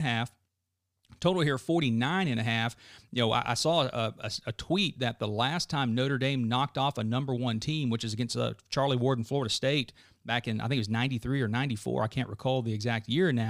a half. Total here 49 and a half. You know, I, I saw a, a, a tweet that the last time Notre Dame knocked off a number one team, which is against uh, Charlie Warden, Florida State, back in I think it was 93 or 94, I can't recall the exact year